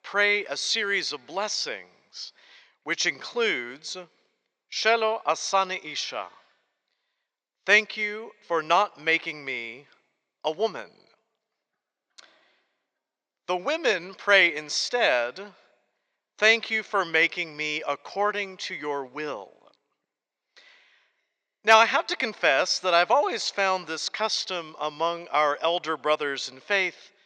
pray a series of blessings, which includes, Shelo Asane Isha, thank you for not making me a woman. The women pray instead, thank you for making me according to your will. Now I have to confess that I've always found this custom among our elder brothers in faith